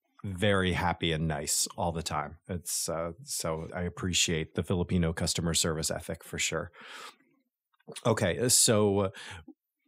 very happy and nice all the time it's uh, so i appreciate the filipino customer service ethic for sure okay so